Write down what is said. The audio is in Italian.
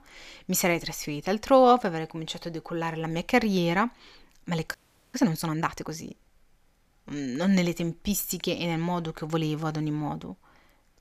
mi sarei trasferita altrove, avrei cominciato a decollare la mia carriera. Ma le cose non sono andate così, non nelle tempistiche e nel modo che volevo, ad ogni modo.